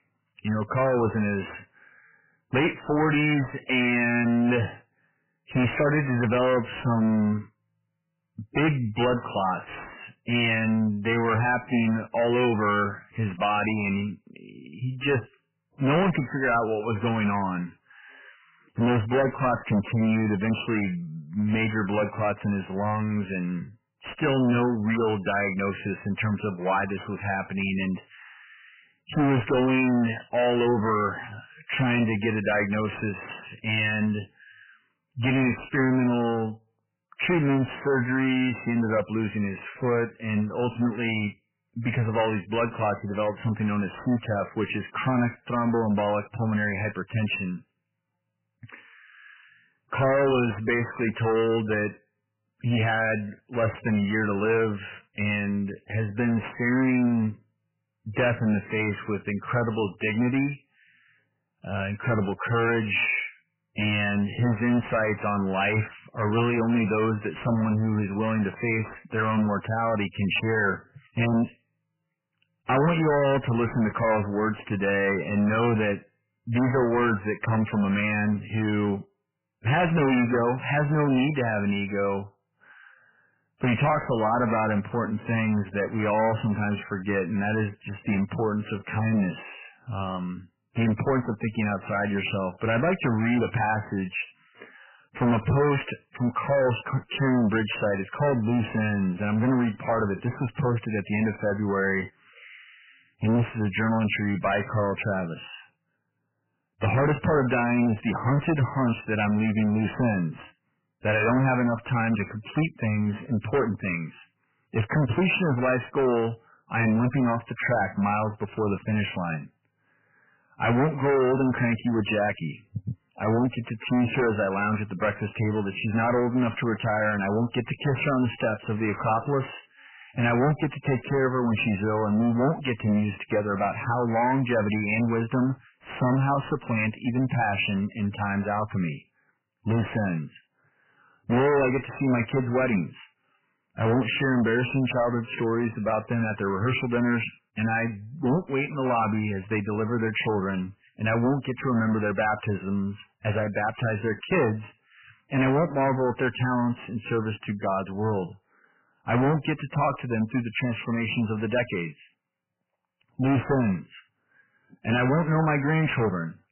you know, Carl was in his late 40s and he started to develop some big blood clots, and they were happening all over his body. And he, he just, no one could figure out what was going on. And those blood clots continued, eventually, major blood clots in his lungs, and still no real diagnosis in terms of why this was happening. And, he was going all over trying to get a diagnosis and getting experimental treatments, surgeries. He ended up losing his foot. And ultimately, because of all these blood clots, he developed something known as CTEF, which is chronic thromboembolic pulmonary hypertension. Carl was basically told that he had less than a year to live and has been staring. Death in the face with incredible dignity, uh, incredible courage, and his insights on life are really only those that someone who is willing to face their own mortality can share. And I want you all to listen to Carl's words today and know that these are words that come from a man who has no ego, has no need to have an ego. But he talks a lot about important things that we all sometimes forget, and that is just the importance of kindness, um, the importance of thinking outside yourself. But I'd like to read a passage from a post from Carl's Carrying Bridge site. It's called Loose Ends, and I'm going to read part of it. This was posted at the end of February, and this is a journal entry by Carl Travis. The hardest part of dying is the hunted hunch that I'm leaving loose ends. That I don't have enough time to complete things, important things. If completion is life's goal, I am limping off the track miles before the finish line. I won't grow old and cranky with Jackie. I won't get to tease her as I lounge at the breakfast table that she's not old enough to retire, and I won't get to kiss her on the steps of the Acropolis, and I won't get to take care of her when she's ill, and we won't get to muse together about how longevity and wisdom somehow supplant even passion in time's alchemy. Loose ends. Nor will I get to see my kids' weddings. I won't share embarrassing childhood stories about them at their rehearsal dinners, and I won't wait in the lobby as they deliver their children, and I won't get to remember their baptisms as I baptize their kids, and I won't marvel at their talents in service to God's world. I won't get to talk to them through the transformations of the decades. Loose ends. And I won't know my grandchildren.